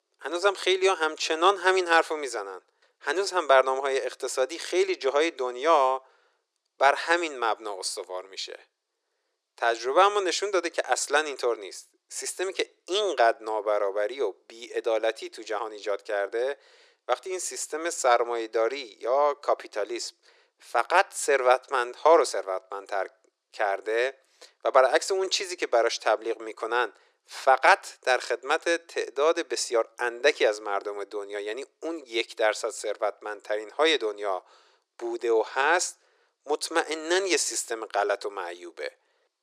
هنوز هم خیلی ها همچنان همین حرف رو میزنن هنوز هم برنامه های اقتصادی خیلی جاهای دنیا بر همین مبنا استوار میشه تجربه اما نشون داده که اصلا اینطور نیست سیستمی که اینقدر نابرابری و بیعدالتی تو جهان ایجاد کرده وقتی این سیستم سرمایهداری یا کاپیتالیسم فقط ثروتمند ها رو ثروتمندتر کرده و برعکس اون چیزی که براش تبلیغ میکنن فقط در خدمت تعداد بسیار اندکی از مردم دنیا یعنی اون یک درصد ثروتمندترین های دنیا بوده و هست مطمئنا یه سیستم غلط و معیوبه